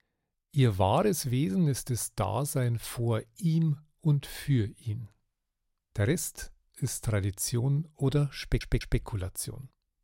Ihr wahres Wesen ist das Dasein vor ihm und für ihn. Der Rest ist Tradition oder Spekulation.